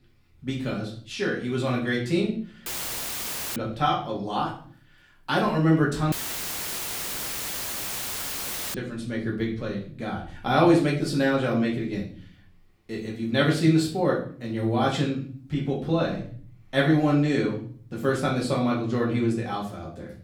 because, sure, he was on a great team. opened up top a lot. I don't remember tons difference maker, big play guy. I always make this analogy, I'll make it again if you've never seen the sport and you're watching people play everyone knew the first time they saw michael jordan he was the alpha out there